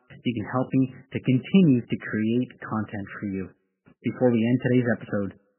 you can help me to continue to create content for you. Before we end today's episode,